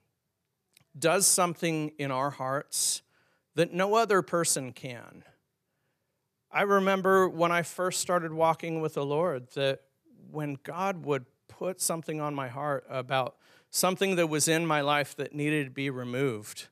does something in our hearts that no other person can i remember when i first started walking with the lord that when god would put something on my heart about something that was in my life that needed to be removed